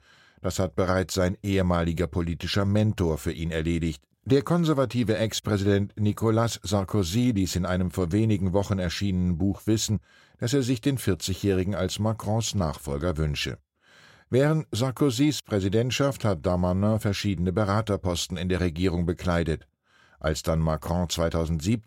Das hat bereits sein ehemaliger politischer Mentor für ihn erledigt. Der konservative Ex-Präsident Nicolas Sarkozy ließ in einem vor wenigen Wochen erschienenen Buch wissen, dass er sich den 40-Jährigen als Macrons Nachfolger wünsche. Während Sarkozys Präsidentschaft hat Damanin verschiedene Beraterposten in der Regierung bekleidet. Als dann Macron